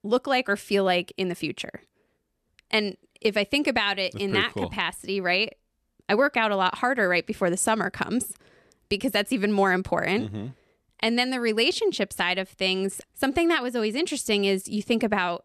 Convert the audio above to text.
look like or feel like in the future. And if I think about it that's in that cool. capacity, right, I work out a lot harder right before the summer comes because that's even more important. Mm-hmm. And then the relationship side of things, something that was always interesting is you think about